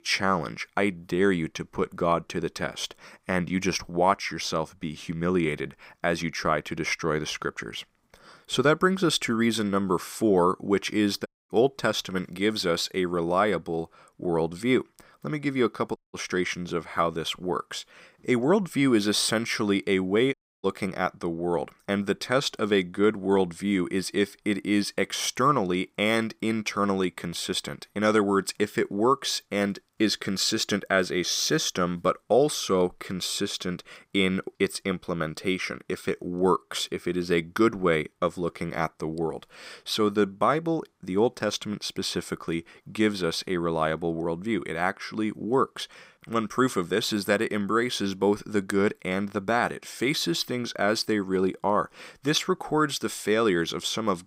challenge. I dare you to put God to the test. And you just watch yourself be humiliated as you try to destroy the scriptures. So that brings us to reason number four, which is that Old Testament gives us a reliable worldview. Let me give you a couple illustrations of how this works. A worldview is essentially a way looking at the world. And the test of a good worldview is if it is externally and internally consistent. In other words, if it works and is consistent as a system, but also consistent in its implementation, if it works, if it is a good way of looking at the world. So, the Bible, the Old Testament specifically, gives us a reliable worldview. It actually works. One proof of this is that it embraces both the good and the bad. It faces things as they really are. This records the failures of some of